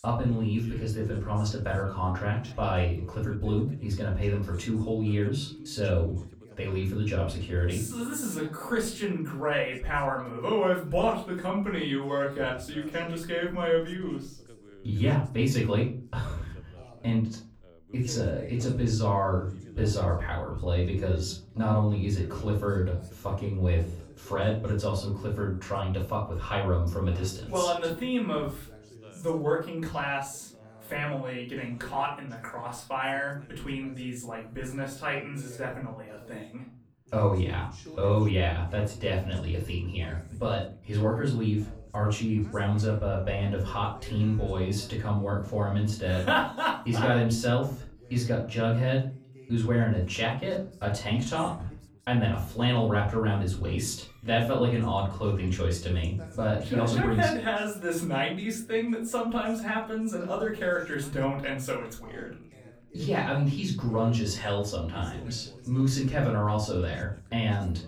up and leave because they've been promised a better contract by Clifford Bloom. He's going to pay them for two whole years. So they leave for the job security. So this is a Christian Grey power move. Oh, I've bought the company you work at, so you can't escape my abuse. Yeah, basically. and it's a it's a bizarre bizarre power play because not only is it Clifford fucking with Fred, but it's also Clifford trying to fuck with Hiram from a distance. Well, and the theme of the working class family getting caught in the crossfire between these like business titans is definitely a thing. Oh, yeah. Oh, yeah. That's definitely a theme here. But his workers leave. Archie rounds up a band of hot teen boys to come work for him instead. he's got himself. He's got Jughead, who's wearing a jacket, a tank top. And then a flannel wrapped around his waist. That felt like an odd clothing choice to me. But he also Jughead brings Red has this nineties thing that sometimes happens and other characters don't, and so it's weird. Yeah, I mean he's grunge as hell sometimes. Moose and Kevin are also there. And